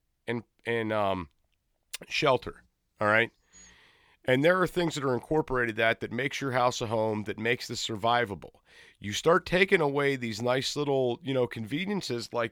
and and um, shelter all right and there are things that are incorporated that that makes your house a home that makes this survivable you start taking away these nice little you know conveniences